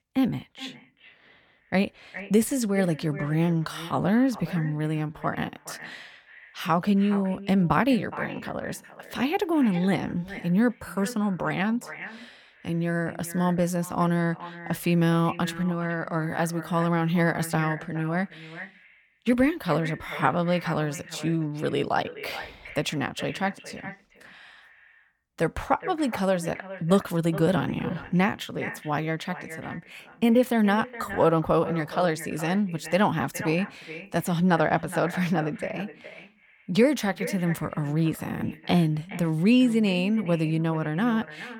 image? Right. This is where like your brand colors become really important. How can you embody your brand colors? If I had to go on a limb in your personal brand and you're a small business owner, a female entrepreneur, or as we call around here, a stylepreneur. Your brand colors are probably colors that you really like, that you're naturally attracted to. They're probably colors that look really good on you naturally. It's why you're attracted to them. And if they're not, quote unquote, in your color season, which they don't have to be, that's another episode for another day, you're attracted to them for a reason. And the reasoning, whether you know it or not,